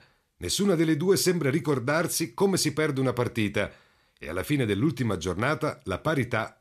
nessuna delle due sembra ricordarsi come si perde una partita, e alla fine dell'ultima giornata la parità